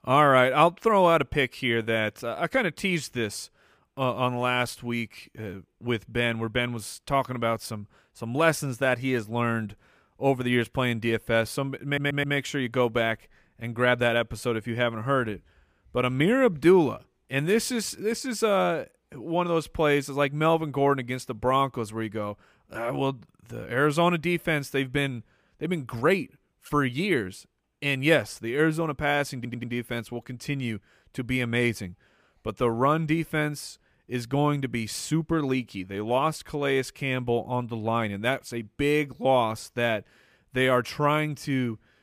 right i'll throw out a pick here that uh, i kind of teased this uh, on last week uh, with Ben where Ben was talking about some some lessons that he has learned over the years playing DFS so make sure you go back and grab that episode if you haven't heard it but Amir Abdullah and this is this is uh one of those plays it's like Melvin Gordon against the Broncos where you go uh, well the Arizona defense they've been they've been great for years and yes the Arizona passing defense will continue to be amazing but the run defense is going to be super leaky. They lost Calais Campbell on the line, and that's a big loss that they are trying to uh,